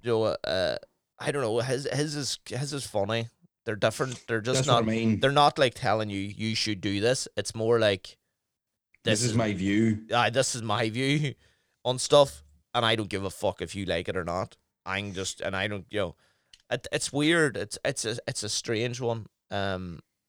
Uh, I don't know. His his is his is funny. They're different. They're just That's not. I mean. They're not like telling you you should do this. It's more like this, this is, is my, my view. Uh, this is my view on stuff, and I don't give a fuck if you like it or not. I'm just, and I don't, you know. It, it's weird. It's it's a it's a strange one. Um,